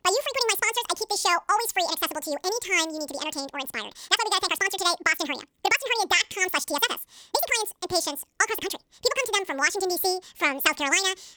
By you frequenting my sponsors, I keep this show always free and accessible to you anytime you need to be entertained or inspired. That's why we gotta thank our sponsor today, Boston Hernia. Go to Bostonhernia.com/slash TSFS. They see clients and patients all across the country. People come to them from Washington, D.C., from South Carolina